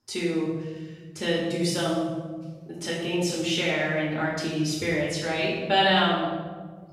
to to do some to gain some share in rtd spirits right but um